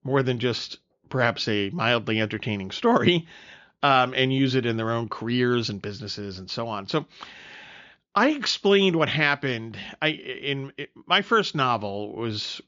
more than just perhaps a mildly entertaining story, um, and use it in their own careers and businesses and so on. So, I explained what happened. I in, in my first novel was